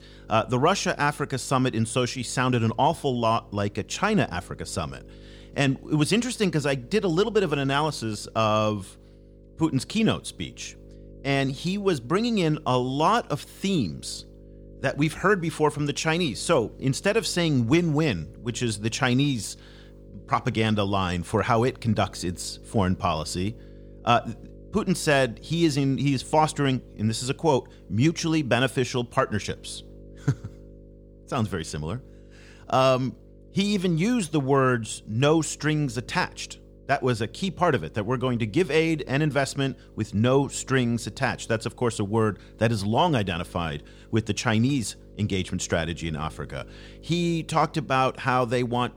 Uh, the Russia Africa summit in Sochi sounded an awful lot like a China Africa summit. And it was interesting because I did a little bit of an analysis of Putin's keynote speech. And he was bringing in a lot of themes that we've heard before from the Chinese. So instead of saying win win, which is the Chinese propaganda line for how it conducts its foreign policy, uh, Putin said he is, in, he is fostering, and this is a quote, mutually beneficial partnerships. Sounds very similar. Um, he even used the words no strings attached. That was a key part of it that we're going to give aid and investment with no strings attached. That's, of course, a word that is long identified with the Chinese engagement strategy in Africa. He talked about how they want